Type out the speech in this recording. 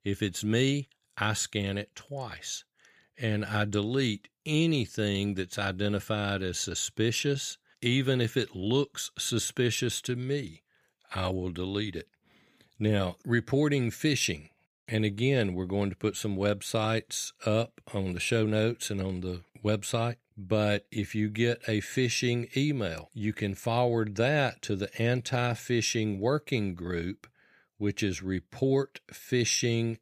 If it's me, I scan it twice and I delete anything that's identified as suspicious. Even if it looks suspicious to me, I will delete it. Now, reporting phishing. And again, we're going to put some websites up on the show notes and on the website. But if you get a phishing email, you can forward that to the anti phishing working group, which is reportphishing